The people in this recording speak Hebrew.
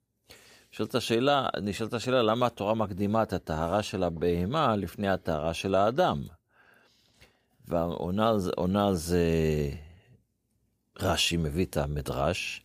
שואלת השאלה, אני שואלת השאלה, למה התורה מקדימה את הטהרה של הבהמה לפני הטהרה של האדם? והעונה על זה... רש"י מביא את המדרש,